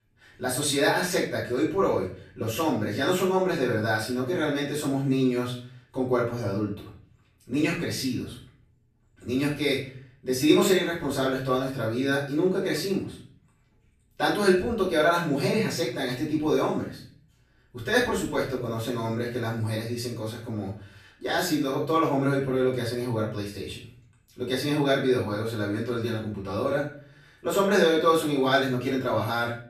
La sociedad acepta que hoy por hoy los hombres ya no son hombres de verdad, sino que realmente somos niños con cuerpos de adultos. Niños crecidos, niños que decidimos ser irresponsables toda nuestra vida y nunca crecimos. Tanto es el punto que ahora las mujeres aceptan a este tipo de hombres. Ustedes, por supuesto, conocen hombres que las mujeres dicen cosas como: Ya, si lo, todos los hombres hoy por hoy lo que hacen es jugar PlayStation, lo que hacen es jugar videojuegos, se la viven todo el día en la computadora. Los hombres de hoy todos son iguales, no quieren trabajar.